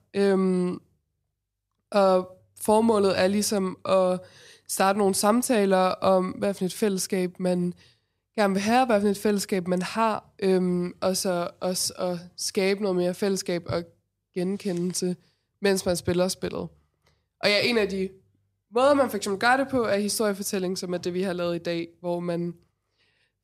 Um, og formålet er ligesom at starte nogle samtaler om, hvad for et fællesskab man gerne vil have, hvad for et fællesskab man har, um, og så også at skabe noget mere fællesskab og genkendelse mens man spiller spillet. Og ja, en af de måder, man fx gør det på, er historiefortælling, som er det, vi har lavet i dag, hvor man